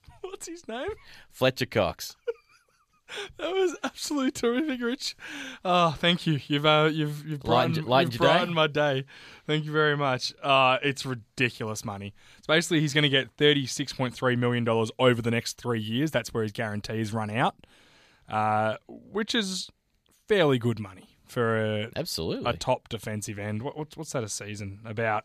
What's his name? Fletcher Cox. That was absolutely terrific, Rich. Oh, thank you. You've brightened uh, you've you've brightened j- my day. Thank you very much. Uh it's ridiculous money. It's basically he's gonna get thirty six point three million dollars over the next three years. That's where his guarantees run out. Uh which is fairly good money for a Absolutely a top defensive end. What, what's that a season? About